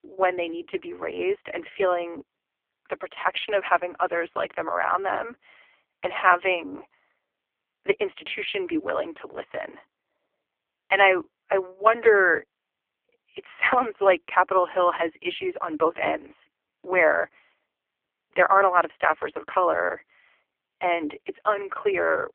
when they need to be raised, and feeling the protection of having others like them around them and having the institution be willing to listen. And I I wonder it sounds like Capitol Hill has issues on both ends, where there aren't a lot of staffers of color and it's unclear